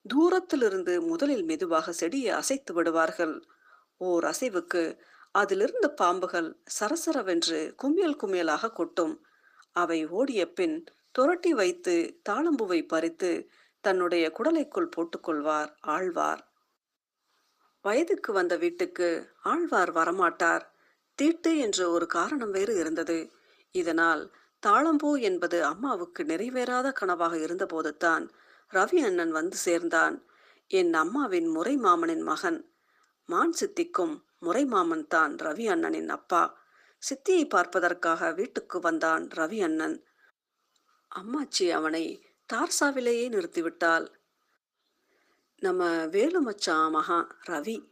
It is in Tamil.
தூரத்திலிருந்து முதலில் மெதுவாக செடியை அசைத்து விடுவார்கள் ஓர் அசைவுக்கு அதிலிருந்து பாம்புகள் சரசரவென்று குமியல் குமியலாக கொட்டும் அவை ஓடிய பின் துரட்டி வைத்து தாளம்புவை பறித்து தன்னுடைய குடலைக்குள் போட்டுக்கொள்வார் ஆழ்வார் வயதுக்கு வந்த வீட்டுக்கு ஆழ்வார் வரமாட்டார் தீட்டு என்ற ஒரு காரணம் வேறு இருந்தது இதனால் தாளம்பூ என்பது அம்மாவுக்கு நிறைவேறாத கனவாக இருந்தபோதுதான் ரவி அண்ணன் வந்து சேர்ந்தான் என் அம்மாவின் முறை மாமனின் மகன் மான் சித்திக்கும் முறைமாமன் தான் ரவி அண்ணனின் அப்பா சித்தியை பார்ப்பதற்காக வீட்டுக்கு வந்தான் ரவி அண்ணன் அம்மாச்சி அவனை தார்சாவிலேயே நிறுத்திவிட்டாள் நம்ம மகா ரவி